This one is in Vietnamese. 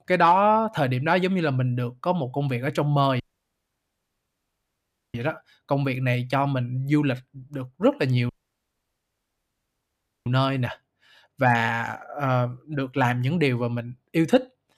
cái đó, thời điểm đó giống như là mình được có một công việc ở trong mơ vậy đó Công việc này cho mình du lịch được rất là nhiều nơi nè Và uh, được làm những điều mà mình yêu thích